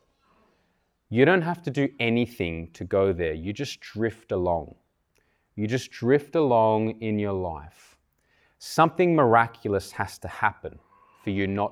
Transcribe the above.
You don't have to do anything to go there. You just drift along. You just drift along in your life. Something miraculous has to happen for you